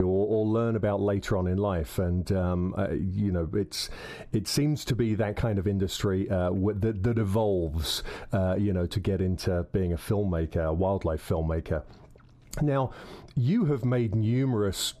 or, or learn about later on in life, and um, you know, it's. It seems to be that kind of industry uh, that, that evolves, uh, you know, to get into being a filmmaker, a wildlife filmmaker. Now, you have made numerous,